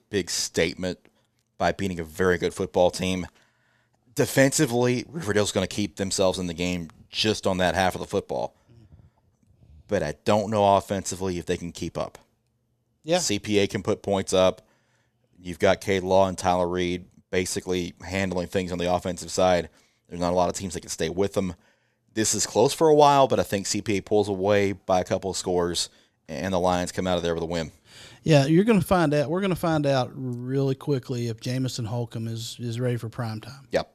big statement by beating a very good football team. Defensively, Riverdale's gonna keep themselves in the game just on that half of the football. But I don't know offensively if they can keep up. Yeah. CPA can put points up. You've got Cade Law and Tyler Reed basically handling things on the offensive side there's not a lot of teams that can stay with them this is close for a while but i think cpa pulls away by a couple of scores and the lions come out of there with a win yeah you're gonna find out we're gonna find out really quickly if jamison holcomb is is ready for prime time yep